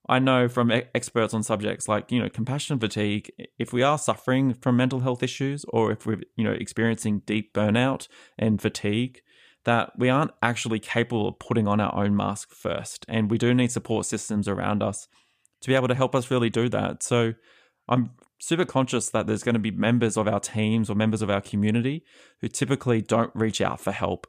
I know from experts on subjects like you know, compassion fatigue. If we are suffering from mental health issues, or if we're you know experiencing deep burnout and fatigue, that we aren't actually capable of putting on our own mask first, and we do need support systems around us to be able to help us really do that. So, I'm super conscious that there's going to be members of our teams or members of our community who typically don't reach out for help